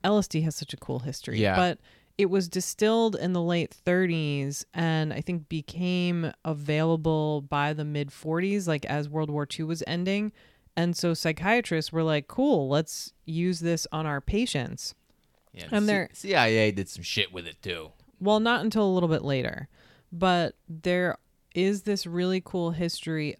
LSD has such a cool history, yeah, but. It was distilled in the late '30s, and I think became available by the mid '40s, like as World War II was ending, and so psychiatrists were like, "Cool, let's use this on our patients." Yeah, and the CIA did some shit with it too. Well, not until a little bit later, but there is this really cool history